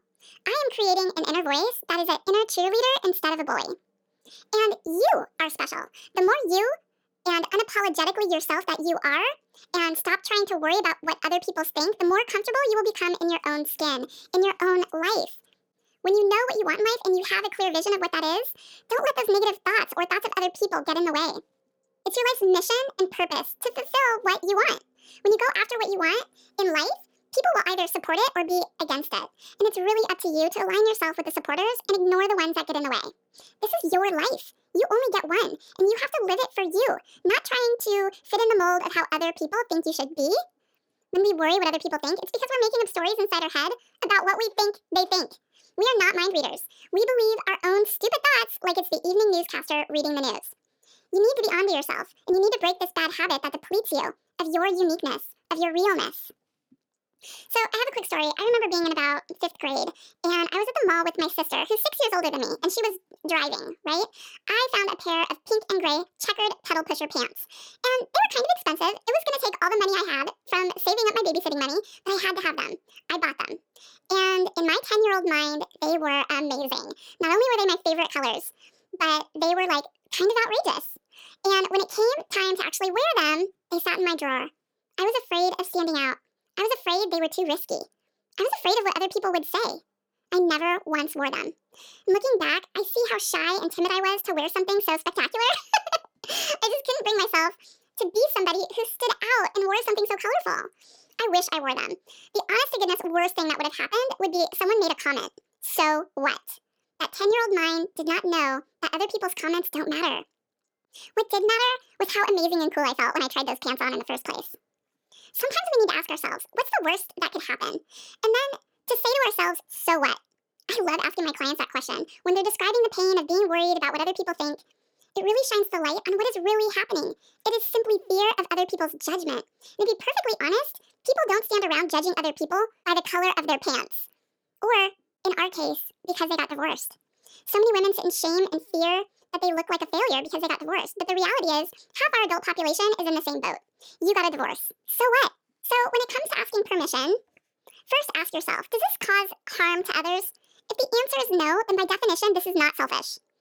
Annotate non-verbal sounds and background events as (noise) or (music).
I am creating an inner voice that is an inner cheerleader instead of a bully. And you are special. The more you and unapologetically yourself that you are, and stop trying to worry about what other people think, the more comfortable you will become in your own skin, in your own life. When you know what you want in life and you have a clear vision of what that is, don't let those negative thoughts or thoughts of other people get in the way. It's your life's mission and purpose to fulfill what you want. When you go after what you want in life, people will either support it or be against it. And it's really up to you to align yourself with the supporters and ignore the ones that get in the way. This is your life. You only get one, and you have to live it for you, not trying to fit in the mold of how other people think you should be. When we worry what other people think, it's because we're making up stories inside our head about what we think they think. We are not mind readers. We believe our own stupid thoughts like it's the evening newscaster reading the news. You need to be on to yourself. And you need to break this bad habit that depletes you of your uniqueness, of your realness. So, I have a quick story. I remember being in about fifth grade, and I was at the mall with my sister, who's six years older than me, and she was driving, right? I found a pair of pink and gray checkered pedal pusher pants, and they were kind of expensive. It was gonna take all the money I had. From saving up my babysitting money, but I had to have them. I bought them. And in my 10 year old mind, they were amazing. Not only were they my favorite colors, but they were like kind of outrageous. And when it came time to actually wear them, they sat in my drawer. I was afraid of standing out, I was afraid they were too risky. I was afraid of what other people would say. I never once wore them. And looking back, I see how shy and timid I was to wear something so spectacular. (laughs) I just couldn't bring myself to be somebody who stood out and wore something so colorful. I wish I wore them. The honest to goodness worst thing that would have happened would be someone made a comment. So, what? That 10 year old mind did not know that other people's comments don't matter. What did matter was how amazing and cool I felt when I tried those pants on in the first place. Sometimes we need to ask ourselves, what's the worst that could happen? And then to say to ourselves, so what? I love asking my clients that question when they're describing the pain of being worried about what other people think. It really shines the light on what is really happening. It is simply fear of other people's judgment. And to be perfectly honest, people don't stand around judging other people by the color of their pants, or in our case, because they got divorced. So many women sit in shame and fear that they look like a failure because they got divorced. But the reality is, half our adult population is in the same boat. You got a divorce. So what? So, when it comes to asking permission, first ask yourself Does this cause harm to others? If the answer is no, then by definition, this is not selfish.